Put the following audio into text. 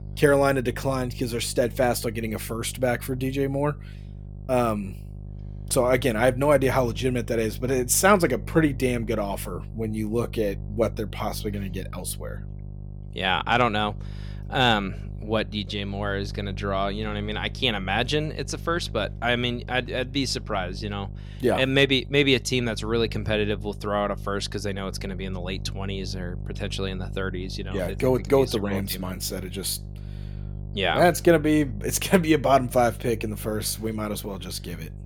Carolina declined because they're steadfast on getting a first back for DJ Moore. Um, so again, I have no idea how legitimate that is, but it sounds like a pretty damn good offer when you look at what they're possibly going to get elsewhere. Yeah, I don't know um, what DJ Moore is going to draw. You know what I mean? I can't imagine it's a first, but I mean, I'd, I'd be surprised. You know? Yeah. And maybe maybe a team that's really competitive will throw out a first because they know it's going to be in the late twenties or potentially in the thirties. You know? Yeah. Go with, go with the Rams mindset it just. Yeah, That's gonna be it's gonna be a bottom five pick in the first. We might as well just give it.